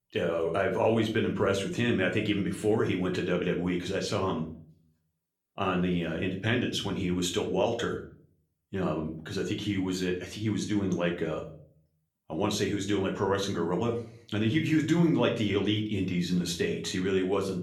uh, I've always been impressed with him. I think even before he went to WWE, because I saw him on The uh, Independence when he was still Walter. Because you know, I think he was it. I think he was doing like a, I want to say he was doing like pro wrestling gorilla. I think mean, he he was doing like the elite indies in the states. He really wasn't